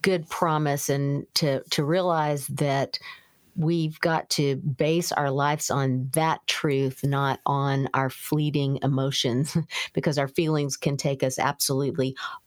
good promise and to to realize that We've got to base our lives on that truth, not on our fleeting emotions, because our feelings can take us absolutely